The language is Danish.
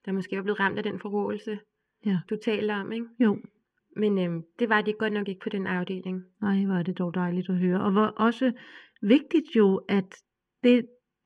der måske er blevet ramt af den forrådelse. Ja. Du taler om ikke? Jo. Men øhm, det var de godt nok ikke på den afdeling. Nej, det var det dog dejligt at høre. Og var også vigtigt jo, at det,